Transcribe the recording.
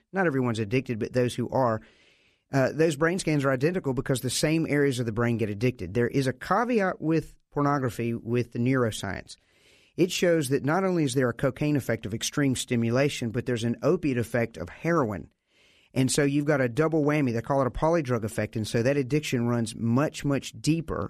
not everyone's addicted, but those who are, uh, those brain scans are identical because the same areas of the brain get addicted. There is a caveat with pornography, with the neuroscience. It shows that not only is there a cocaine effect of extreme stimulation, but there's an opiate effect of heroin. And so you've got a double whammy they call it a polydrug effect and so that addiction runs much much deeper